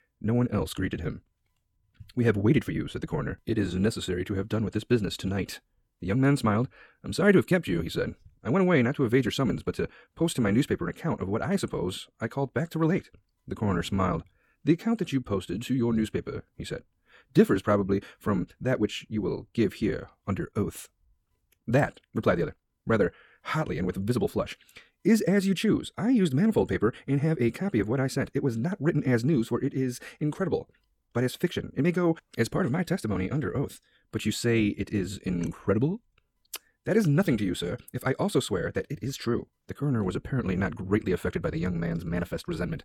no one else greeted him. We have waited for you, said the coroner. It is necessary to have done with this business tonight. The young man smiled. I'm sorry to have kept you, he said. I went away not to evade your summons, but to post to my newspaper an account of what I suppose I called back to relate. The coroner smiled. The account that you posted to your newspaper, he said, differs probably from that which you will give here under oath. "That," replied the other, rather hotly and with visible flush, "is as you choose. I used manifold paper and have a copy of what I sent. It was not written as news, for it is incredible, but as fiction. It may go as part of my testimony under oath. But you say it is incredible?" "That is nothing to you, sir, if I also swear that it is true. The coroner was apparently not greatly affected by the young man's manifest resentment.